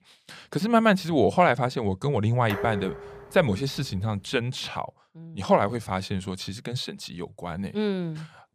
。可是慢慢，其实我后来发现，我跟我另外一半的在某些事情上争吵，嗯、你后来会发现说，其实跟省级有关呢、欸。嗯